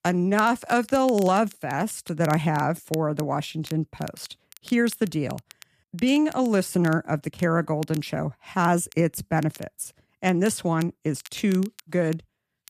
enough of the love fest that i have for the washington post here's the deal being a listener of the kara golden show has its benefits and this one is too good